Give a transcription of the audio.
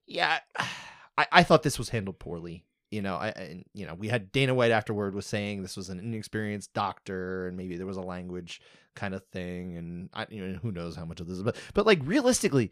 yeah, I, I thought this was handled poorly. You know, I, I, you know, we had Dana White afterward was saying this was an inexperienced doctor, and maybe there was a language kind of thing and I you know, who knows how much of this but, but like realistically